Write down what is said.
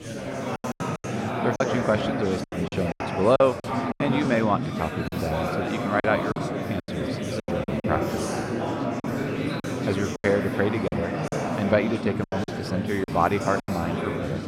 the reflection questions are listed in the show notes below and you may want to copy them down so that you can write out your answers as a journaling practice as we prepare to pray together i invite you to take a moment to center your body heart and mind for prayer.